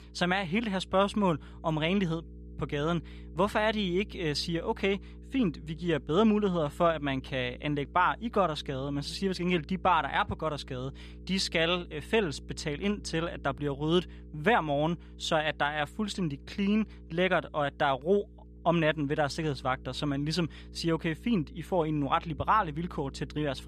som er hele det her spørgsmål om renlighed Gaden. Hvorfor er det, I ikke uh, siger, okay, fint, vi giver bedre muligheder for, at man kan anlægge bar i godt og skade, men så siger vi at de bar, der er på godt og skade, de skal fælles betale ind til, at der bliver ryddet hver morgen, så at der er fuldstændig clean, lækkert, og at der er ro om natten ved deres sikkerhedsvagter, så man ligesom siger, okay, fint, I får en ret liberale vilkår til at drive jeres